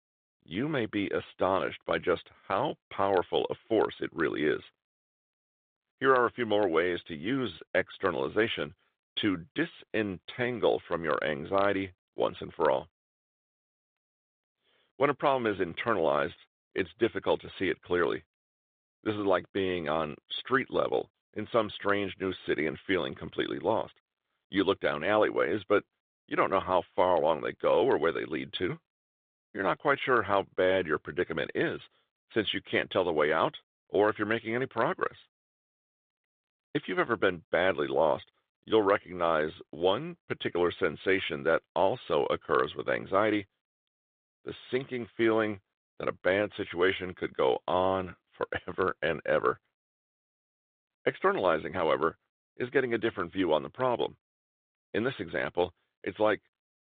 you may be astonished by just how powerful a force it really is. Here are a few more ways to use externalization to disentangle from your anxiety once and for all. When a problem is internalized, it's difficult to see it clearly. This is like being on street level in some strange new city and feeling completely lost. You look down alleyways, but you don't know how far along they go or where they lead to. You're not quite sure how bad your predicament is, since you can't tell the way out or if you're making any progress. If you've ever been badly lost, you'll recognize one particular sensation that also occurs with anxiety the sinking feeling that a bad situation could go on forever and ever. Externalizing, however, is getting a different view on the problem. In this example, it's like